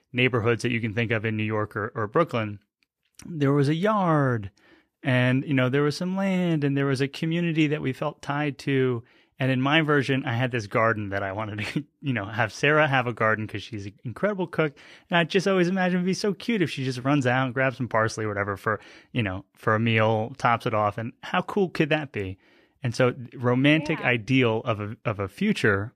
neighborhoods that you can think of in New York or, or Brooklyn. There was a yard and, you know, there was some land and there was a community that we felt tied to. And in my version I had this garden that I wanted to, you know, have Sarah have a garden because she's an incredible cook and I just always imagine it'd be so cute if she just runs out and grabs some parsley or whatever for, you know, for a meal, tops it off and how cool could that be? And so romantic yeah. ideal of a, of a future